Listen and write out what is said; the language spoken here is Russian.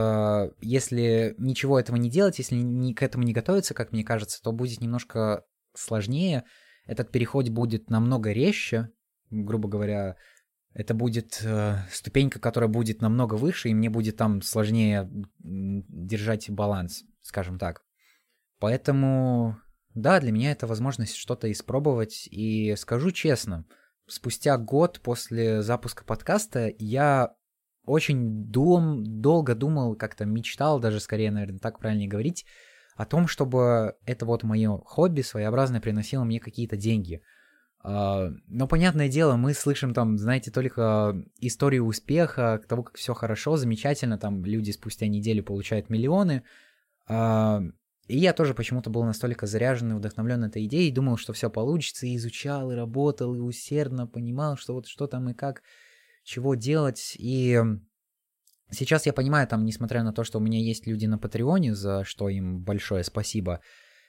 если ничего этого не делать, если ни к этому не готовиться, как мне кажется, то будет немножко сложнее. Этот переход будет намного резче, грубо говоря, это будет э, ступенька, которая будет намного выше, и мне будет там сложнее держать баланс, скажем так. Поэтому, да, для меня это возможность что-то испробовать. И скажу честно: спустя год после запуска подкаста я очень дум, долго думал, как-то мечтал, даже скорее, наверное, так правильнее говорить, о том, чтобы это вот мое хобби своеобразное приносило мне какие-то деньги. Но, понятное дело, мы слышим там, знаете, только историю успеха, того, как все хорошо, замечательно, там люди спустя неделю получают миллионы. И я тоже почему-то был настолько заряжен и вдохновлен этой идеей, думал, что все получится, и изучал, и работал, и усердно понимал, что вот что там и как, чего делать. И сейчас я понимаю, там, несмотря на то, что у меня есть люди на Патреоне, за что им большое спасибо,